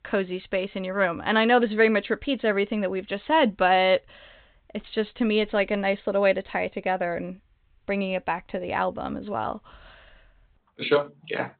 cozy space in your room. And I know this very much repeats everything that we've just said, but it's just to me it's like a nice little way to tie it together and bringing it back to the album as well for sure